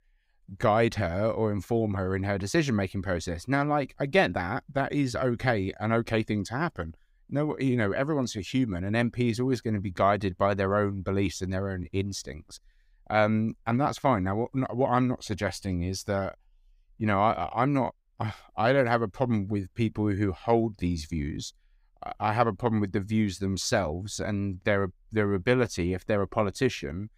guide her or inform her in her decision-making process. Now, like I get that, that is okay, an okay thing to happen. No, you know, everyone's a human, and MP is always going to be guided by their own beliefs and their own instincts, um, and that's fine. Now, what, what I'm not suggesting is that, you know, I, I'm not, I don't have a problem with people who hold these views. I have a problem with the views themselves and their their ability, if they're a politician.